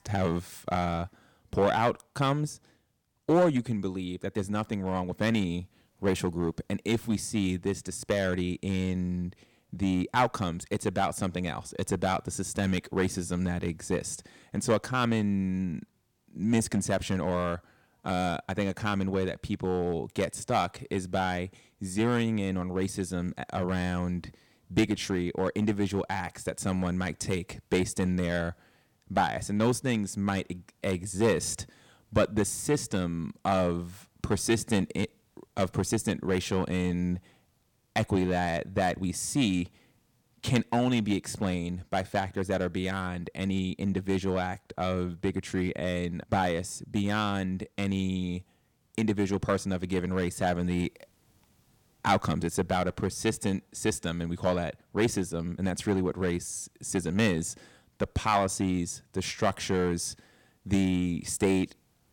have uh, poor outcomes. Or you can believe that there's nothing wrong with any. Racial group. And if we see this disparity in the outcomes, it's about something else. It's about the systemic racism that exists. And so, a common misconception, or uh, I think a common way that people get stuck, is by zeroing in on racism around bigotry or individual acts that someone might take based in their bias. And those things might e- exist, but the system of persistent. I- of persistent racial inequity that, that we see can only be explained by factors that are beyond any individual act of bigotry and bias, beyond any individual person of a given race having the outcomes. It's about a persistent system, and we call that racism, and that's really what racism is the policies, the structures, the state